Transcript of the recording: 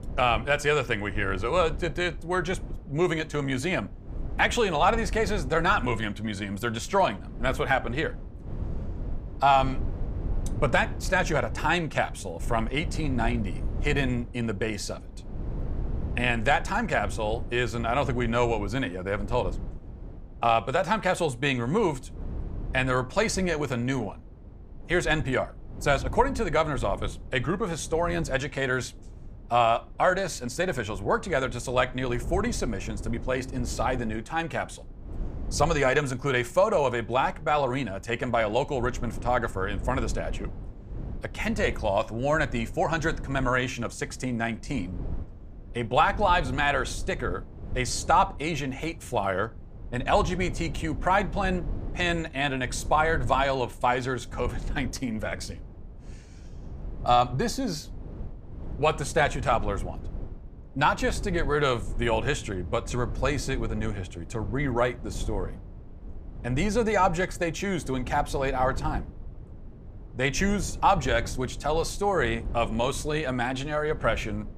Um, that's the other thing we hear is that, well, it, it, it, we're just moving it to a museum. Actually, in a lot of these cases, they're not moving them to museums. They're destroying them. And that's what happened here. Um, but that statue had a time capsule from 1890 hidden in the base of it. And that time capsule is, and I don't think we know what was in it yet. They haven't told us. Uh, but that time capsule is being removed, and they're replacing it with a new one. Here's NPR It says According to the governor's office, a group of historians, educators, uh, artists and state officials worked together to select nearly 40 submissions to be placed inside the new time capsule. Some of the items include a photo of a black ballerina taken by a local Richmond photographer in front of the statue, a kente cloth worn at the 400th commemoration of 1619, a Black Lives Matter sticker, a Stop Asian Hate flyer, an LGBTQ Pride pin, and an expired vial of Pfizer's COVID 19 vaccine. Uh, this is what the statue topplers want not just to get rid of the old history but to replace it with a new history to rewrite the story and these are the objects they choose to encapsulate our time they choose objects which tell a story of mostly imaginary oppression